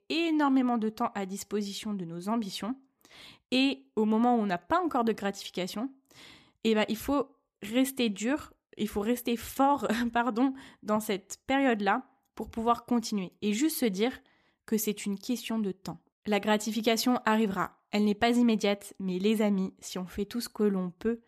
énormément de temps à disposition de nos ambitions, et au moment où on n'a pas encore de gratification, eh ben, il faut rester dur, il faut rester fort, pardon, dans cette période-là pour pouvoir continuer et juste se dire que c'est une question de temps. La gratification arrivera. Elle n'est pas immédiate, mais les amis, si on fait tout ce que l'on peut